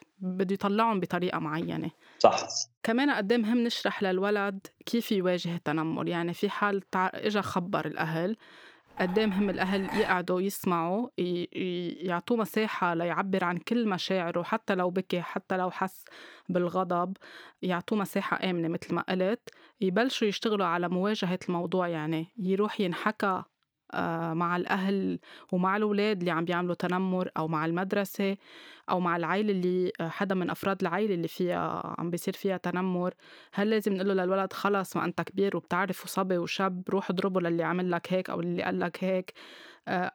بده يطلعهم بطريقه معينه صح كمان قد مهم نشرح للولد كيف يواجه التنمر يعني في حال تع... اجى خبر الاهل قد الاهل يقعدوا يسمعوا ي... ي... ي... يعطوه مساحه ليعبر عن كل مشاعره حتى لو بكى حتى لو حس بالغضب يعطوه مساحه امنه مثل ما قلت يبلشوا يشتغلوا على مواجهه الموضوع يعني يروح ينحكى مع الأهل ومع الأولاد اللي عم بيعملوا تنمر أو مع المدرسة أو مع العيلة اللي حدا من أفراد العيلة اللي فيها عم بيصير فيها تنمر هل لازم نقول للولد خلاص ما أنت كبير وبتعرف وصبي وشاب روح اضربه للي عمل لك هيك أو اللي قال لك هيك